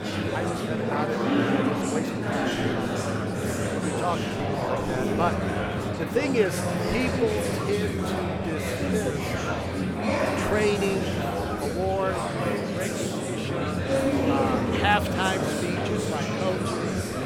I just kind of nodded my head. It's a waste of time to talk, to, to talk to people like that. But the thing is, people tend to dismiss training awards, recognition, uh, halftime speeches by coaches,